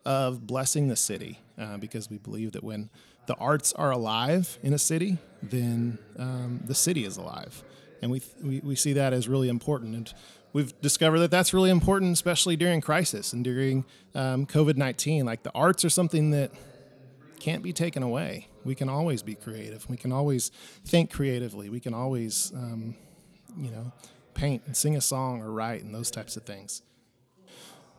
of blessing the city, uh, because we believe that when the arts are alive in a city, then um, the city is alive and we, th- we see that as really important and we've discovered that that's really important especially during crisis and during um, covid-19 like the arts are something that can't be taken away we can always be creative we can always think creatively we can always um, you know paint and sing a song or write and those types of things